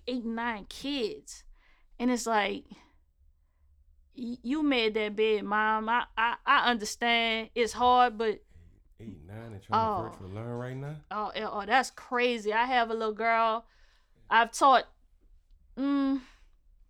eight, nine kids, and it's like. You made that bed, mom. I, I, I understand it's hard, but. 89, and trying oh, to virtual learn right now? Oh, oh, that's crazy. I have a little girl. I've taught mm,